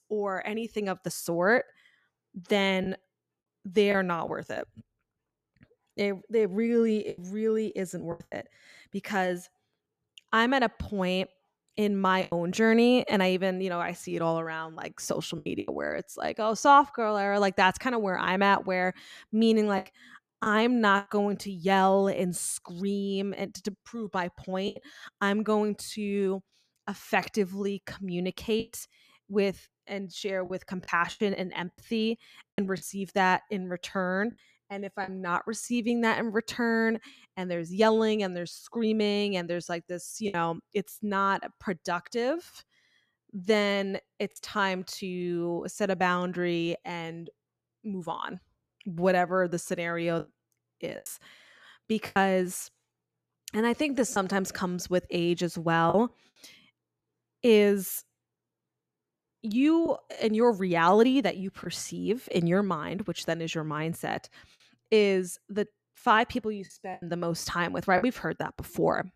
or anything of the sort then they're not worth it. it they really it really isn't worth it because i'm at a point in my own journey and i even you know i see it all around like social media where it's like oh soft girl or like that's kind of where i'm at where meaning like I'm not going to yell and scream and to, to prove my point. I'm going to effectively communicate with and share with compassion and empathy and receive that in return. And if I'm not receiving that in return, and there's yelling and there's screaming and there's like this, you know, it's not productive, then it's time to set a boundary and move on, whatever the scenario. Is because, and I think this sometimes comes with age as well is you and your reality that you perceive in your mind, which then is your mindset, is the five people you spend the most time with, right? We've heard that before.